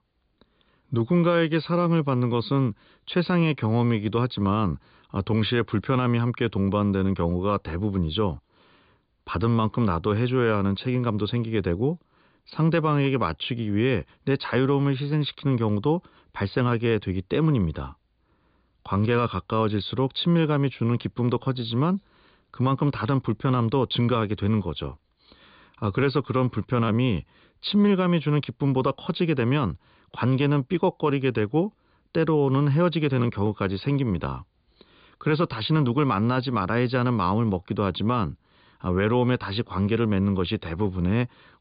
누군가에게 사랑을 받는 것은 최상의 경험이기도 하지만 동시에 불편함이 함께 동반되는 경우가 대부분이죠. 받은 만큼 나도 해줘야 하는 책임감도 생기게 되고 상대방에게 맞추기 위해 내 자유로움을 희생시키는 경우도 발생하게 되기 때문입니다. 관계가 가까워질수록 친밀감이 주는 기쁨도 커지지만 그만큼 다른 불편함도 증가하게 되는 거죠. 그래서 그런 불편함이 친밀감이 주는 기쁨보다 커지게 되면 관계는 삐걱거리게 되고 때로는 헤어지게 되는 경우까지 생깁니다. 그래서 다시는 누굴 만나지 말아야지 하는 마음을 먹기도 하지만 외로움에 다시 관계를 맺는 것이 대부분의